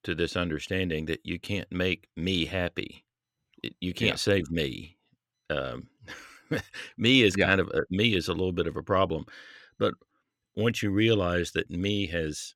to this understanding that you can't make me happy you can't yeah. save me. um me is yeah. kind of a, me is a little bit of a problem. but once you realize that me has